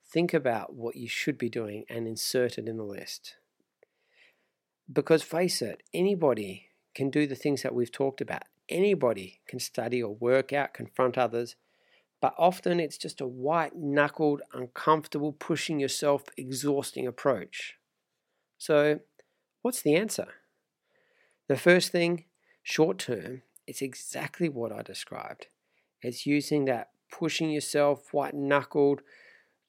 think about what you should be doing and insert it in the list. Because face it, anybody can do the things that we've talked about. Anybody can study or work out, confront others, but often it's just a white knuckled uncomfortable pushing yourself exhausting approach so what's the answer the first thing short term it's exactly what i described it's using that pushing yourself white knuckled